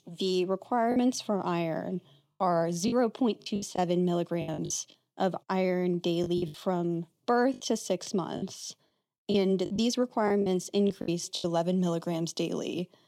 the requirements for iron are zero point two seven milligrams of iron daily from birth to six months, and these requirements increase to 11 milligrams daily